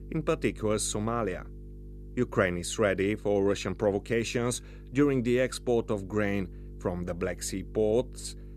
in particular Somalia. Ukraine is ready for Russian provocations during the export of grain from the Black Sea ports,